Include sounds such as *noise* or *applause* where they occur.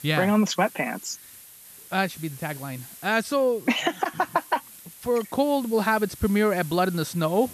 Yeah, bring on the sweatpants. That should be the tagline. Uh, so *laughs* for cold, we'll have its premiere at Blood in the Snow,